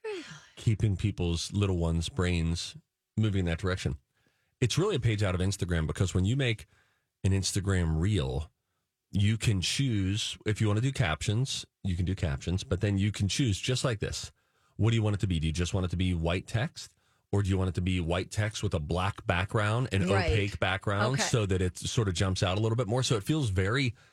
keeping people's little ones' brains moving in that direction. It's really a page out of Instagram because when you make an Instagram reel, you can choose. If you want to do captions, you can do captions, but then you can choose just like this. What do you want it to be? Do you just want it to be white text? Or do you want it to be white text with a black background and right. opaque background, okay. so that it sort of jumps out a little bit more? So it feels very